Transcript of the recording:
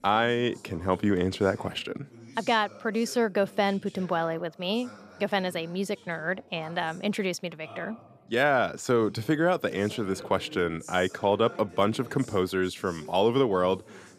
I can help you answer that question. I've got producer Gofen Putumbuele with me. Gofen is a music nerd and um, introduced me to Victor. Yeah, so to figure out the answer to this question, I called up a bunch of composers from all over the world,